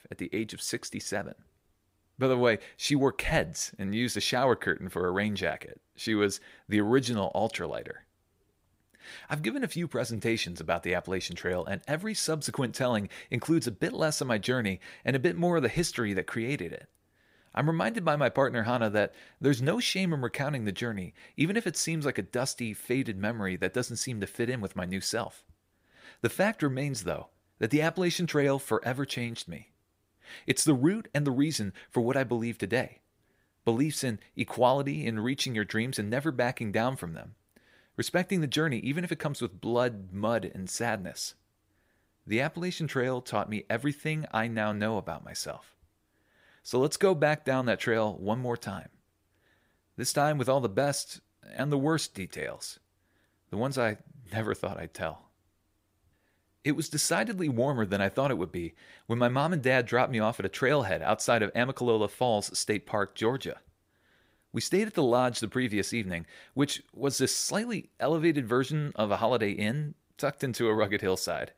at the age of 67 by the way she wore keds and used a shower curtain for a rain jacket she was the original ultralighter i've given a few presentations about the appalachian trail and every subsequent telling includes a bit less of my journey and a bit more of the history that created it i'm reminded by my partner hannah that there's no shame in recounting the journey even if it seems like a dusty faded memory that doesn't seem to fit in with my new self the fact remains though that the appalachian trail forever changed me it's the root and the reason for what I believe today. Beliefs in equality, in reaching your dreams and never backing down from them. Respecting the journey even if it comes with blood, mud, and sadness. The Appalachian Trail taught me everything I now know about myself. So let's go back down that trail one more time. This time with all the best and the worst details. The ones I never thought I'd tell. It was decidedly warmer than I thought it would be when my mom and dad dropped me off at a trailhead outside of Amicalola Falls State Park, Georgia. We stayed at the lodge the previous evening, which was this slightly elevated version of a holiday inn tucked into a rugged hillside.